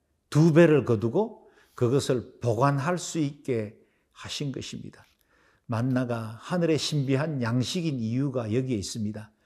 두 배를 거두고 그것을 보관할 수 있게 하신 것입니다. 만나가 하늘의 신비한 양식인 이유가 여기에 있습니다.